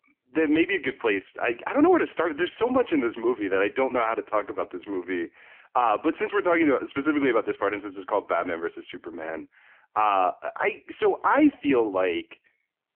that may be a good place. I, I don't know where to start. There's so much in this movie that I don't know how to talk about this movie. Uh, but since we're talking about, specifically about this part, and since it's called Batman versus Superman, uh, I, so I feel like